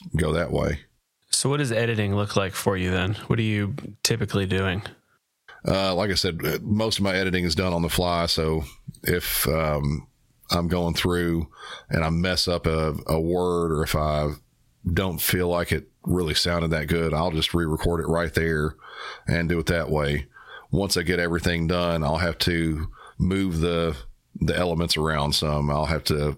go that way so what does editing look like for you then what are you typically doing uh, like i said most of my editing is done on the fly so if um, i'm going through and i mess up a, a word or if i don't feel like it really sounded that good i'll just re-record it right there and do it that way once i get everything done i'll have to move the, the elements around some i'll have to